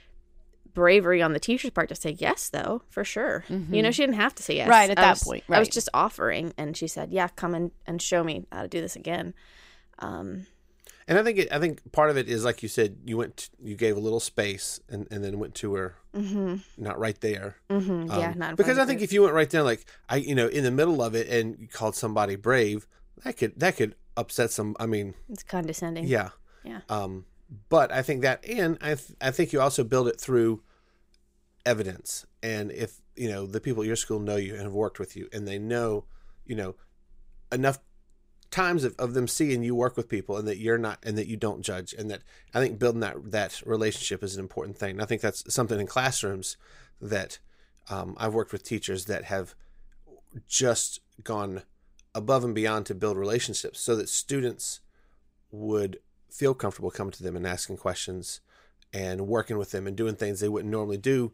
bravery on the teacher's part to say yes though, for sure. Mm-hmm. You know, she didn't have to say yes. Right at I that was, point. Right. I was just offering and she said, Yeah, come and, and show me how to do this again. Um, And I think it, I think part of it is like you said, you went to, you gave a little space and, and then went to her, mm-hmm. not right there, mm-hmm. yeah, um, not because I great. think if you went right there, like I you know in the middle of it and you called somebody brave, that could that could upset some. I mean, it's condescending, yeah, yeah. Um, But I think that, and I th- I think you also build it through evidence. And if you know the people at your school know you and have worked with you, and they know you know enough times of, of them seeing you work with people and that you're not and that you don't judge and that i think building that, that relationship is an important thing and i think that's something in classrooms that um, i've worked with teachers that have just gone above and beyond to build relationships so that students would feel comfortable coming to them and asking questions and working with them and doing things they wouldn't normally do